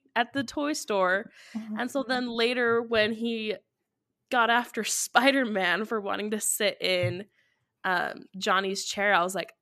at the toy store mm-hmm. and so then later when he got after spider-man for wanting to sit in um, johnny's chair i was like